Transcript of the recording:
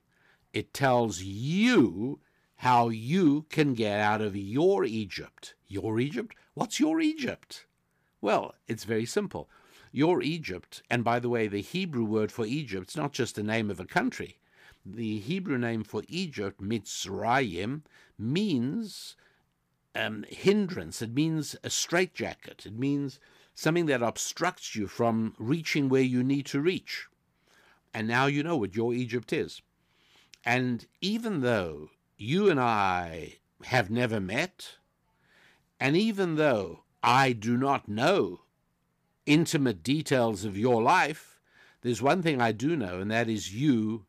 it tells you how you can get out of your Egypt. Your Egypt? What's your Egypt? Well, it's very simple. Your Egypt, and by the way, the Hebrew word for Egypt is not just the name of a country. The Hebrew name for Egypt, Mitzrayim, means um, hindrance. It means a straitjacket. It means something that obstructs you from reaching where you need to reach. And now you know what your Egypt is. And even though you and I have never met, and even though I do not know, Intimate details of your life, there's one thing I do know, and that is you